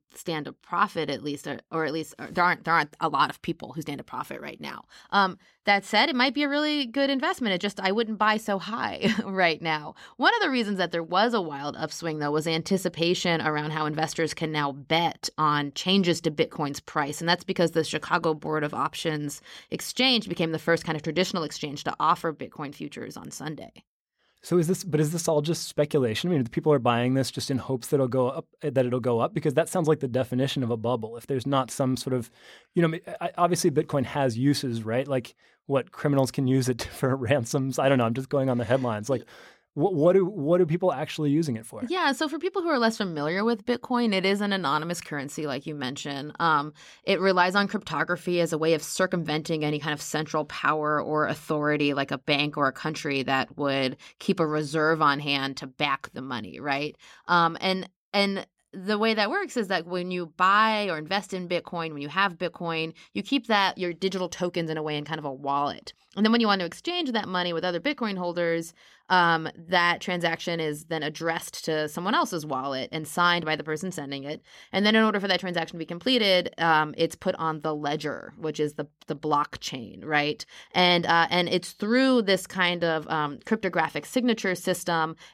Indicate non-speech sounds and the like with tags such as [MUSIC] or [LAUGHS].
stand to profit at least, are, or at least are, there aren't there aren't a lot of people who stand to profit right now. Um, that said, it might be a really good investment. It just I wouldn't buy so high [LAUGHS] right now. One of the reasons that there was a wild upswing though was anticipation around how investors can now bet on changes to Bitcoin's price, and that's because the Chicago Board of Options Exchange became the first kind of traditional exchange to offer Bitcoin futures on Sunday so is this but is this all just speculation i mean people are buying this just in hopes that it'll go up that it'll go up because that sounds like the definition of a bubble if there's not some sort of you know obviously bitcoin has uses right like what criminals can use it for ransoms i don't know i'm just going on the headlines like yeah. What, what, do, what are people actually using it for? Yeah. So for people who are less familiar with Bitcoin, it is an anonymous currency, like you mentioned. Um, it relies on cryptography as a way of circumventing any kind of central power or authority, like a bank or a country that would keep a reserve on hand to back the money. Right. Um, and and. The way that works is that when you buy or invest in Bitcoin, when you have Bitcoin, you keep that your digital tokens in a way in kind of a wallet. And then when you want to exchange that money with other Bitcoin holders, um, that transaction is then addressed to someone else's wallet and signed by the person sending it. And then in order for that transaction to be completed, um, it's put on the ledger, which is the the blockchain, right? And uh, and it's through this kind of um, cryptographic signature system